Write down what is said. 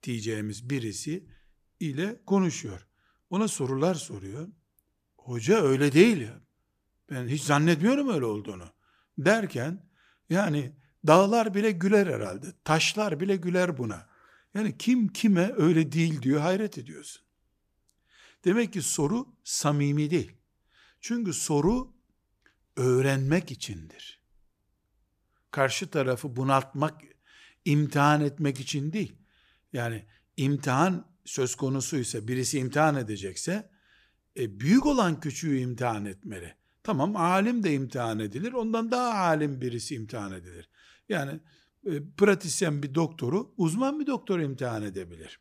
diyeceğimiz birisi ile konuşuyor. Ona sorular soruyor. Hoca öyle değil ya. Ben hiç zannetmiyorum öyle olduğunu. Derken yani dağlar bile güler herhalde. Taşlar bile güler buna. Yani kim kime öyle değil diyor hayret ediyorsun. Demek ki soru samimi değil. Çünkü soru öğrenmek içindir. Karşı tarafı bunaltmak, imtihan etmek için değil. Yani imtihan söz konusu ise birisi imtihan edecekse e, büyük olan küçüğü imtihan etmeli. Tamam, alim de imtihan edilir. Ondan daha alim birisi imtihan edilir. Yani e, pratisyen bir doktoru uzman bir doktor imtihan edebilir.